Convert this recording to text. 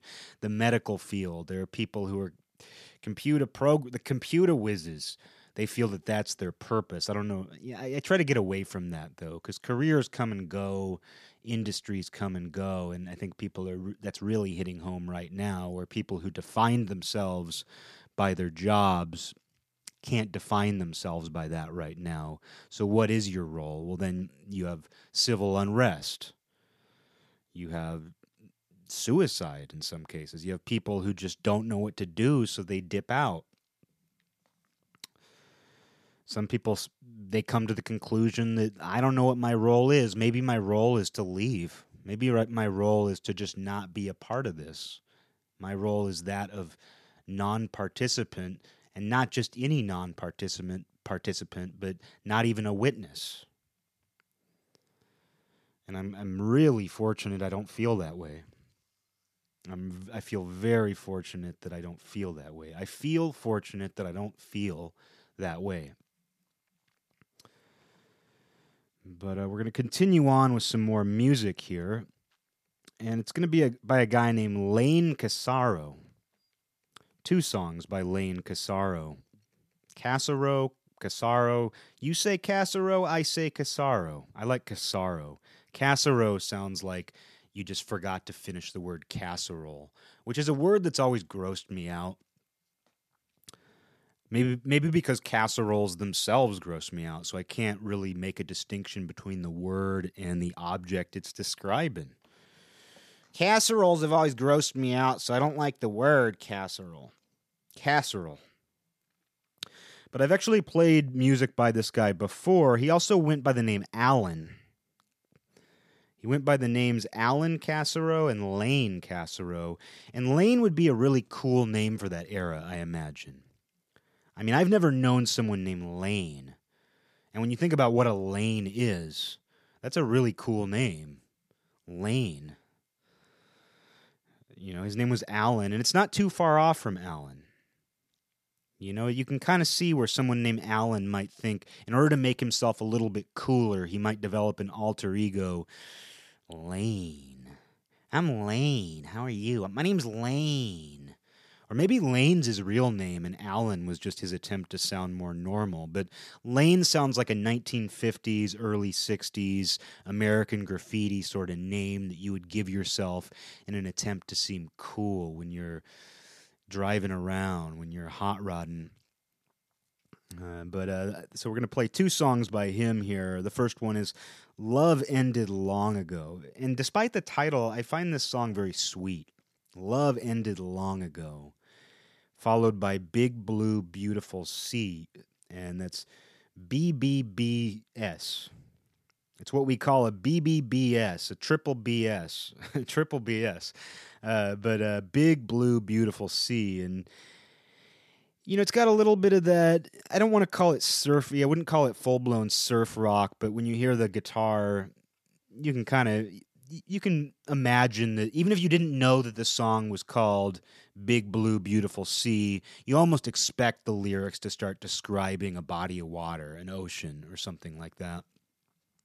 the medical field there are people who are computer prog- the computer whizzes they feel that that's their purpose. I don't know. I try to get away from that though, because careers come and go, industries come and go, and I think people are—that's really hitting home right now—where people who define themselves by their jobs can't define themselves by that right now. So, what is your role? Well, then you have civil unrest. You have suicide in some cases. You have people who just don't know what to do, so they dip out some people, they come to the conclusion that i don't know what my role is. maybe my role is to leave. maybe my role is to just not be a part of this. my role is that of non-participant. and not just any non-participant, participant, but not even a witness. and i'm, I'm really fortunate i don't feel that way. I'm, i feel very fortunate that i don't feel that way. i feel fortunate that i don't feel that way. But uh, we're going to continue on with some more music here. And it's going to be a, by a guy named Lane Cassaro. Two songs by Lane Cassaro. Cassaro, Cassaro. You say Cassaro, I say Cassaro. I like Cassaro. Cassaro sounds like you just forgot to finish the word casserole, which is a word that's always grossed me out. Maybe, maybe because casseroles themselves gross me out so i can't really make a distinction between the word and the object it's describing. casseroles have always grossed me out so i don't like the word casserole casserole but i've actually played music by this guy before he also went by the name alan he went by the names alan cassero and lane cassero and lane would be a really cool name for that era i imagine. I mean, I've never known someone named Lane. And when you think about what a Lane is, that's a really cool name. Lane. You know, his name was Alan, and it's not too far off from Alan. You know, you can kind of see where someone named Alan might think, in order to make himself a little bit cooler, he might develop an alter ego. Lane. I'm Lane. How are you? My name's Lane. Or maybe Lane's his real name, and Allen was just his attempt to sound more normal. But Lane sounds like a nineteen fifties, early sixties American graffiti sort of name that you would give yourself in an attempt to seem cool when you're driving around, when you're hot rodding. Uh, but uh, so we're gonna play two songs by him here. The first one is "Love Ended Long Ago," and despite the title, I find this song very sweet. "Love Ended Long Ago." Followed by Big Blue Beautiful C. And that's BBBS. It's what we call a BBBS, a triple BS, a triple BS. Uh, but a uh, big blue beautiful Sea. And, you know, it's got a little bit of that. I don't want to call it surfy. I wouldn't call it full blown surf rock, but when you hear the guitar, you can kind of. You can imagine that even if you didn't know that the song was called Big Blue Beautiful Sea, you almost expect the lyrics to start describing a body of water, an ocean, or something like that.